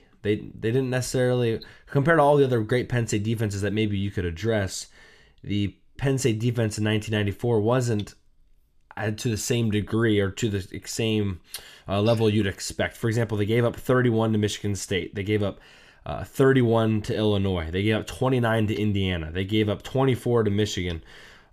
They they didn't necessarily compared to all the other great Penn State defenses that maybe you could address. The Penn State defense in 1994 wasn't to the same degree or to the same uh, level you'd expect for example they gave up 31 to michigan state they gave up uh, 31 to illinois they gave up 29 to indiana they gave up 24 to michigan uh,